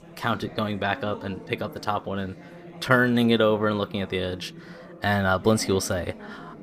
count it going back up and pick up the top one and turning it over and looking at the edge. And uh, Blinsky will say,